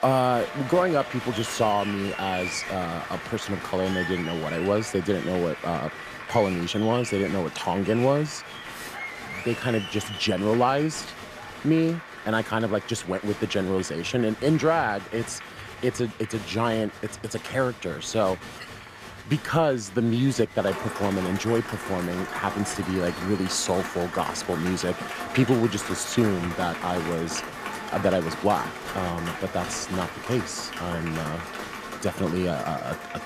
Uh, well, growing up, people just saw me as uh, a person of color, and they didn't know what I was. They didn't know what uh, Polynesian was. They didn't know what Tongan was. They kind of just generalized me, and I kind of like just went with the generalization. And in drag, it's it's a it's a giant it's it's a character. So. Because the music that I perform and enjoy performing happens to be like really soulful gospel music, people would just assume that I was, uh, that I was black. Um, but that's not the case. I'm uh, definitely a, a, a